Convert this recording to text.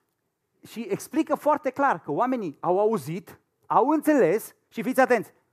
și explică foarte clar că oamenii au auzit, au înțeles și fiți atenți,